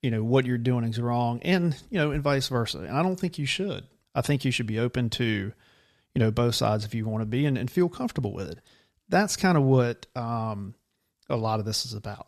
you know, what you're doing is wrong and you know and vice versa. And I don't think you should. I think you should be open to you know both sides if you want to be and, and feel comfortable with it. That's kind of what um, a lot of this is